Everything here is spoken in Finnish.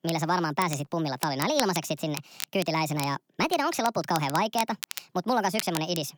millä sä varmaan pääsisit pummilla Tallinnaan, eli ilmaiseksi sit sinne kyytiläisenä. Ja, mä en tiedä, onko se loput kauhean vaikeeta, mutta mulla on myös yksi semmoinen idis,